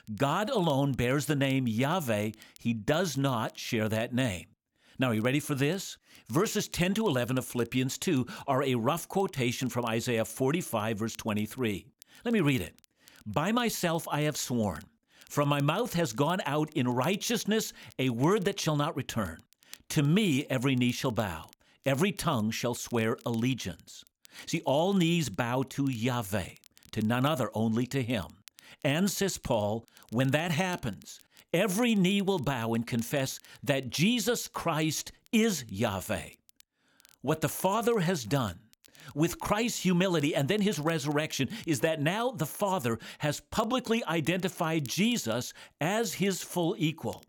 God alone bears the name Yahweh. He does not share that name. Now, are you ready for this? Verses 10 to 11 of Philippians 2 are a rough quotation from Isaiah 45 verse 23. Let me read it. By myself I have sworn. From my mouth has gone out in righteousness a word that shall not return. To me, every knee shall bow. Every tongue shall swear allegiance. See, all knees bow to Yahweh, to none other, only to Him. And, says Paul, when that happens, every knee will bow and confess that Jesus Christ is Yahweh. What the Father has done with Christ's humility and then His resurrection is that now the Father has publicly identified Jesus as His full equal.